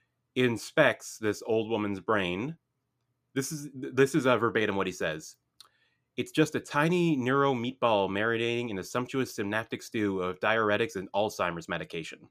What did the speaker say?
inspects this old woman's brain, this is this is a verbatim what he says. It's just a tiny neuro meatball marinating in a sumptuous synaptic stew of diuretics and Alzheimer's medication.